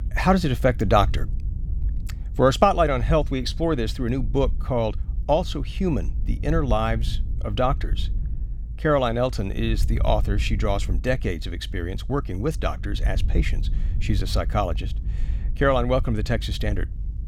how does it affect the doctor? For our Spotlight on Health, we explore this through a new book called Also Human The Inner Lives of of doctors caroline elton is the author she draws from decades of experience working with doctors as patients she's a psychologist caroline welcome to the texas standard